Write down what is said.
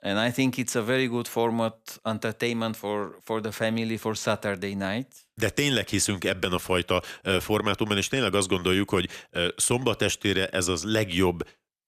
and I think it's a very good format entertainment for, for the family for Saturday night de tényleg hiszünk ebben a fajta formátumban, és tényleg azt gondoljuk, hogy szombatestére ez az legjobb